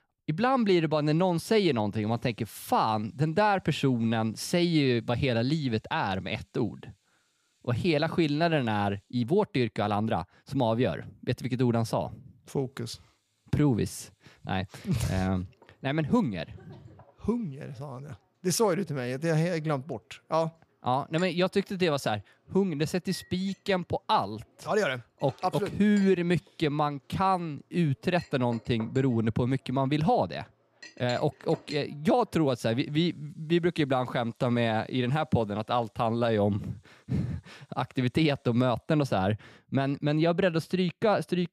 Ibland blir det bara när någon säger någonting och man tänker fan, den där personen säger ju vad hela livet är med ett ord. Vad hela skillnaden är i vårt yrke och alla andra som avgör. Vet du vilket ord han sa? Fokus. Provis. Nej. uh, nej, men hunger. Hunger sa han ja. det. sa ju du till mig, det har jag glömt bort. Ja. Ja, nej men jag tyckte det var så här. hunger sätter spiken på allt. Ja, det gör det. Och, och hur mycket man kan uträtta någonting beroende på hur mycket man vill ha det. Och, och jag tror att så här, vi, vi, vi brukar ibland skämta med i den här podden att allt handlar ju om aktivitet och möten och så här. Men, men jag är beredd att stryka,